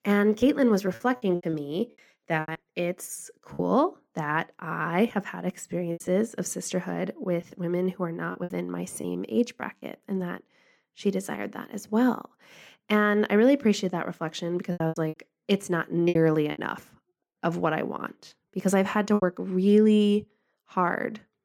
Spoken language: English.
And Caitlin was reflecting to me that it's cool that I have had experiences of sisterhood with women who are not within my same age bracket, and that she desired that as well. And I really appreciate that reflection because I was like, it's not nearly enough of what I want because I've had to work really hard